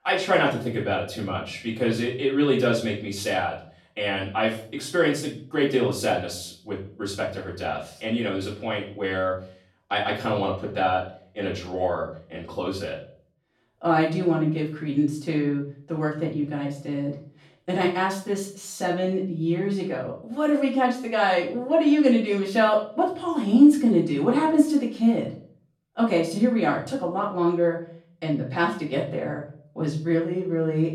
I try not to think about it too much because it, it really does make me sad. And I've experienced a great deal of sadness with respect to her death. And, you know, there's a point where I, I kind of want to put that in a drawer and close it. I do want to give credence to the work that you guys did. And I asked this seven years ago What if we catch the guy? What are you going to do, Michelle? What's Paul Haynes going to do? What happens to the kid? Okay, so here we are. It took a lot longer and the path to get there was really really